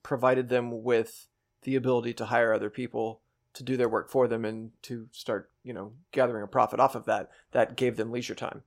provided them with the ability to hire other people to do their work for them and to start, you know, gathering a profit off of that, that gave them leisure time.